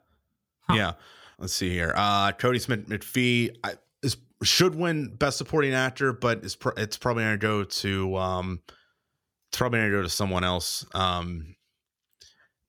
yeah. Let's see here. Uh, Cody Smith McPhee I, is, should win best supporting actor, but it's pro- it's probably going to go to um, it's probably going to go to someone else. Um,